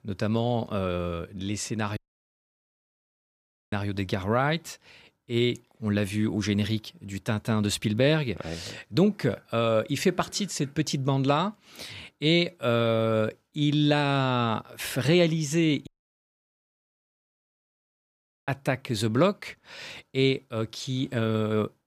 notamment euh, les scénarios, scénarios des Garr Wright, et on l'a vu au générique du Tintin de Spielberg. Ouais, ouais. Donc euh, il fait partie de cette petite bande-là, et euh, il a réalisé Attack the Block, et euh, qui